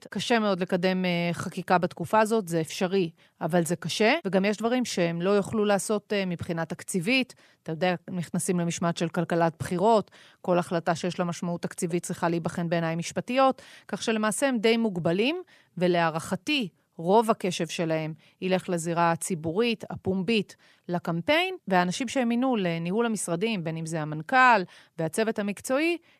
קשה מאוד לקדם חקיקה בתקופה הזאת, זה אפשרי, אבל זה קשה, וגם יש דברים שהם לא יוכלו לעשות מבחינה תקציבית. אתה יודע, נכנסים ל... משמעת של כלכלת בחירות, כל החלטה שיש לה משמעות תקציבית צריכה להיבחן בעיניים משפטיות, כך שלמעשה הם די מוגבלים, ולהערכתי רוב הקשב שלהם ילך לזירה הציבורית, הפומבית, לקמפיין, והאנשים שהם מינו לניהול המשרדים, בין אם זה המנכ״ל והצוות המקצועי,